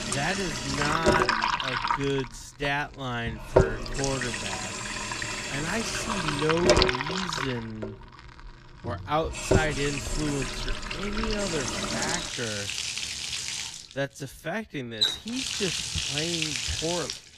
that is not a good stat line for a quarterback, and oh, I wow. see no reason or outside influence or any other factor that's affecting this. He's just playing poorly.